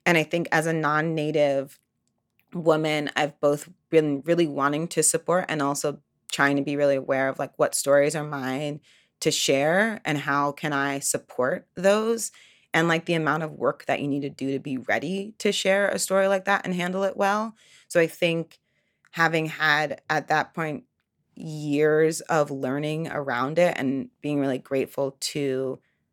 And I think as a non-native woman, I've both been really wanting to support and also trying to be really aware of like what stories are mine to share and how can I support those and like the amount of work that you need to do to be ready to share a story like that and handle it well. So I think having had at that point years of learning around it and being really grateful to